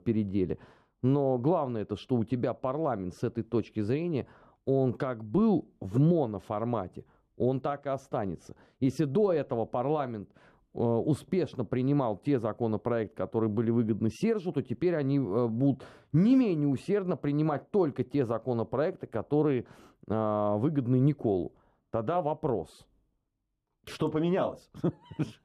переделе. Но главное-то, что у тебя парламент с этой точки зрения он как был в моноформате, он так и останется. Если до этого парламент успешно принимал те законопроекты, которые были выгодны Сержу, то теперь они будут не менее усердно принимать только те законопроекты, которые выгодны Николу. Тогда вопрос. Что поменялось?